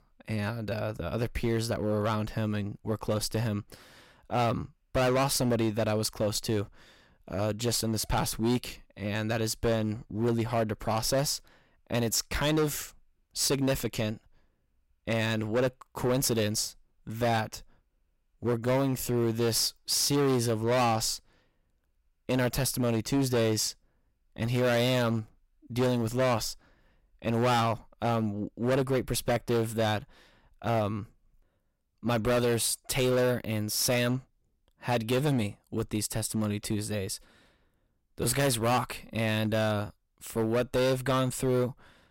And uh, the other peers that were around him and were close to him. Um, but I lost somebody that I was close to uh, just in this past week, and that has been really hard to process. And it's kind of significant. And what a coincidence that we're going through this series of loss in our Testimony Tuesdays, and here I am dealing with loss. And wow. Um, what a great perspective that um, my brothers Taylor and Sam had given me with these Testimony Tuesdays. Those guys rock. And uh, for what they have gone through,